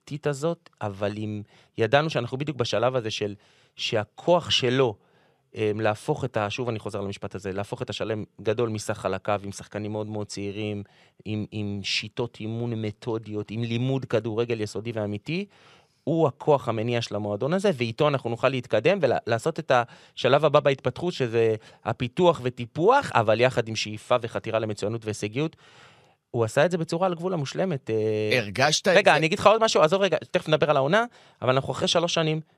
הזאת, אבל אם ידענו שאנחנו בדיוק בשלב הזה של שהכוח שלו, להפוך את ה... שוב, אני חוזר למשפט הזה, להפוך את השלם גדול מסך חלקיו עם שחקנים מאוד מאוד צעירים, עם, עם שיטות אימון מתודיות, עם לימוד כדורגל יסודי ואמיתי, הוא הכוח המניע של המועדון הזה, ואיתו אנחנו נוכל להתקדם ולעשות ול- את השלב הבא בהתפתחות, שזה הפיתוח וטיפוח, אבל יחד עם שאיפה וחתירה למצוינות והישגיות. הוא עשה את זה בצורה על גבולה מושלמת. הרגשת את זה? רגע, הר... אני אגיד לך עוד משהו, עזוב רגע, תכף נדבר על העונה, אבל אנחנו אחרי שלוש שנים.